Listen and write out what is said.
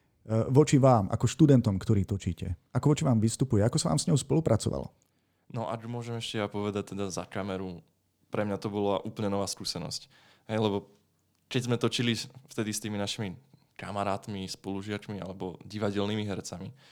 voči vám, ako študentom, ktorý točíte? Ako voči vám vystupuje? Ako sa vám s ňou spolupracovalo? No a môžem ešte ja povedať teda za kameru. Pre mňa to bolo úplne nová skúsenosť. Hej, lebo keď sme točili vtedy s tými našimi kamarátmi, spolužiačmi alebo divadelnými hercami,